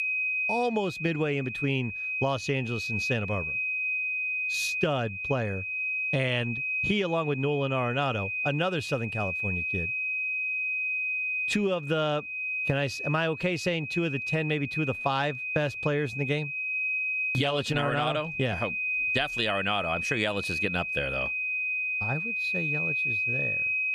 almost midway in between Los Angeles and Santa Barbara. Stud player. And he, along with Nolan Arenado, another Southern California kid. Two of the, can I, am I okay saying two of the 10, maybe two of the five best players in the game? Yelich and Arenado? Yeah. Oh, definitely Arenado. I'm sure Yelich is getting up there, though. I would say Yelich is there.